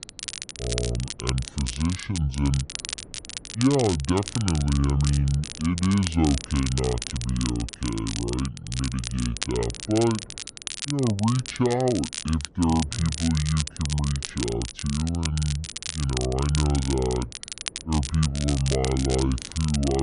um and physicians and yeah definitely I mean it is okay not to be okay, right? Mitigate that. But, you know, reach out if there are people you can reach out to and, you know, I know that there are people in my life who